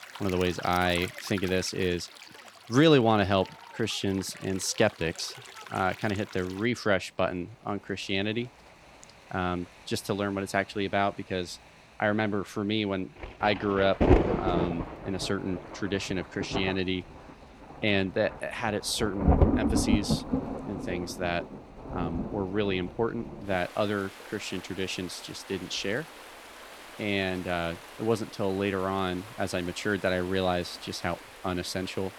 one of the ways i think of this is really want to help christians and skeptics uh, kind of hit the refresh button on Christianity um, just to learn what it's actually about because I remember for me when I grew up um, in a certain tradition of Christianity and that it had its certain emphases and things that um, were really important that other Christian traditions just didn't share. And uh, it wasn't until later on as I matured that I realized just how unessential